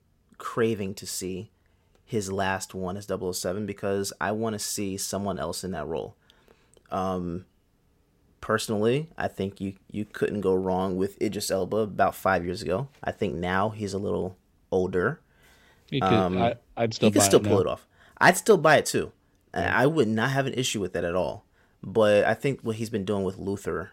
craving to see his last one as 007 because I want to see someone else in that role. Um, Personally, I think you, you couldn't go wrong with Idris Elba about five years ago. I think now he's a little older. He could, um, I, I'd still He buy could still it pull now. it off. I'd still buy it too. And I would not have an issue with that at all. But I think what he's been doing with Luther